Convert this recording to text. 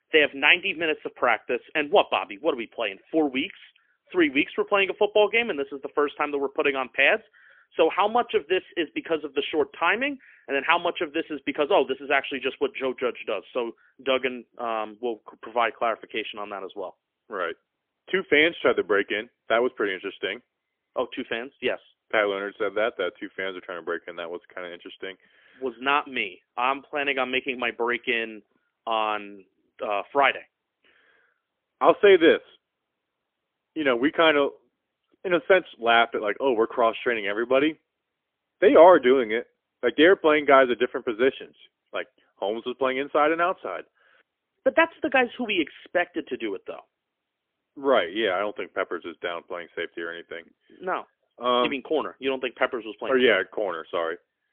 they have 90 minutes of practice? And what, Bobby, what are we play in four weeks? Three weeks, we're playing a football game, and this is the first time that we're putting on pads. So, how much of this is because of the short timing? And then, how much of this is because, oh, this is actually just what Joe Judge does? So, Duggan um, will provide clarification on that as well. Right. Two fans tried to break in. That was pretty interesting. Oh, two fans? Yes. Pat Leonard said that, that two fans are trying to break in. That was kind of interesting. Was not me. I'm planning on making my break in on uh, Friday. I'll say this. You know, we kind of, in a sense, laughed at like, oh, we're cross training everybody. They are doing it. Like, they're playing guys at different positions. Like, Holmes was playing inside and outside. But that's the guys who we expected to do it, though right yeah i don't think peppers is down playing safety or anything no um, you mean corner you don't think peppers was playing oh yeah corner sorry